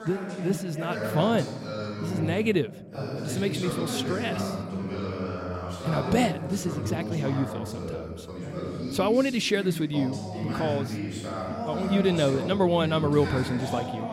this, this is not fun. This is negative this makes me feel stress and i bet this is exactly how you feel sometimes so i wanted to share this with you because i want you to know that number one i'm a real person just like you